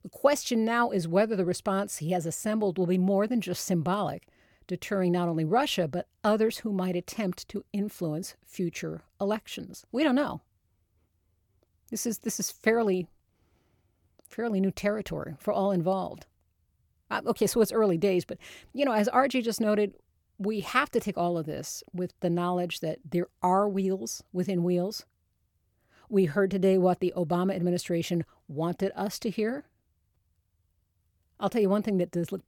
the question now is whether the response he has assembled will be more than just symbolic, deterring not only Russia but others who might attempt to influence future elections. We don't know. This is this is fairly fairly new territory for all involved uh, okay so it's early days but you know as rg just noted we have to take all of this with the knowledge that there are wheels within wheels we heard today what the obama administration wanted us to hear i'll tell you one thing that does look